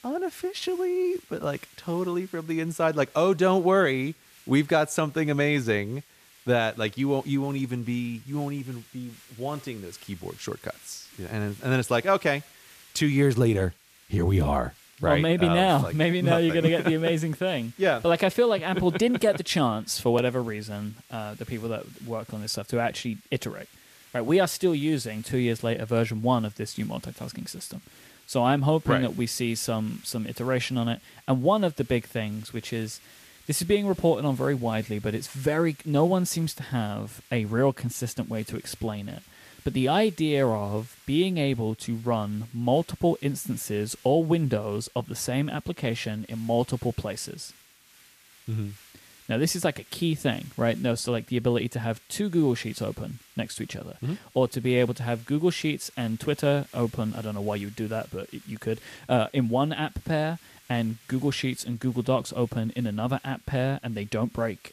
Unofficially, but like totally from the inside, like, oh, don't worry, we've got something amazing that, like, you won't, you won't even be, you won't even be wanting those keyboard shortcuts, and and then it's like, okay, two years later, here we are, right? Or maybe, uh, now, like maybe now, maybe now you're gonna get the amazing thing, yeah. But like, I feel like Apple didn't get the chance for whatever reason, uh the people that work on this stuff to actually iterate. Right we are still using two years later version one of this new multitasking system, so I'm hoping right. that we see some some iteration on it and one of the big things, which is this is being reported on very widely, but it's very no one seems to have a real consistent way to explain it, but the idea of being able to run multiple instances or windows of the same application in multiple places mm-hmm. Now this is like a key thing, right? No, so like the ability to have two Google Sheets open next to each other, mm-hmm. or to be able to have Google Sheets and Twitter open. I don't know why you would do that, but you could uh, in one app pair, and Google Sheets and Google Docs open in another app pair, and they don't break